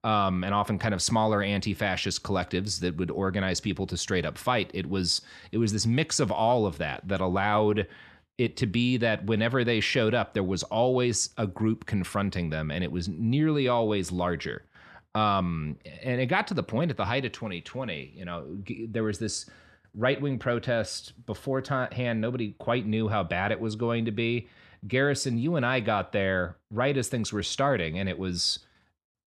Um, and often, kind of smaller anti-fascist collectives that would organize people to straight up fight. It was it was this mix of all of that that allowed it to be that whenever they showed up, there was always a group confronting them, and it was nearly always larger. Um, and it got to the point at the height of twenty twenty. You know, g- there was this right wing protest beforehand. Nobody quite knew how bad it was going to be. Garrison, you and I got there right as things were starting, and it was.